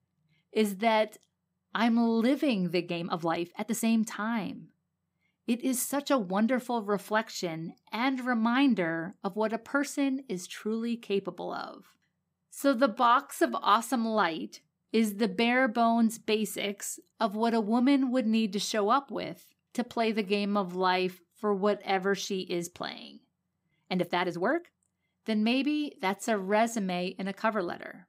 is that. I'm living the game of life at the same time. It is such a wonderful reflection and reminder of what a person is truly capable of. So the box of awesome light is the bare bones basics of what a woman would need to show up with to play the game of life for whatever she is playing. And if that is work, then maybe that's a resume in a cover letter.